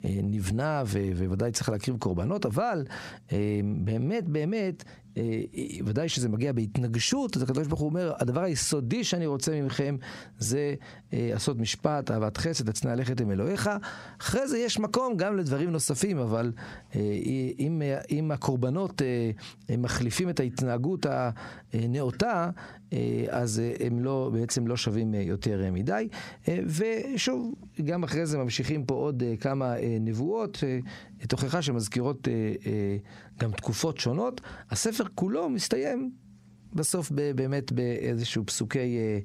נבנה ווודאי צריך להקריב קורבנות, אבל באמת, באמת, ודאי שזה מגיע בהתנגשות, אז הקדוש הקב"ה אומר, הדבר היסודי שאני רוצה מכם זה עשות משפט, אהבת חסד, עצנה הלכת עם אלוהיך. אחרי זה יש מקום גם לדברים נוספים, אבל... אם, אם הקורבנות מחליפים את ההתנהגות הנאותה, אז הם לא, בעצם לא שווים יותר מדי. ושוב, גם אחרי זה ממשיכים פה עוד כמה נבואות, תוכחה שמזכירות גם תקופות שונות. הספר כולו מסתיים בסוף באמת באיזשהו פסוקי